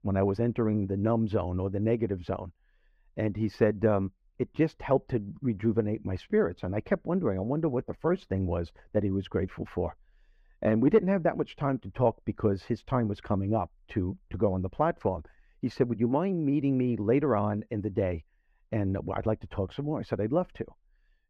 when i was entering the numb zone or the negative zone and he said um, it just helped to rejuvenate my spirits and i kept wondering i wonder what the first thing was that he was grateful for and we didn't have that much time to talk because his time was coming up to to go on the platform he said would you mind meeting me later on in the day and i'd like to talk some more i said i'd love to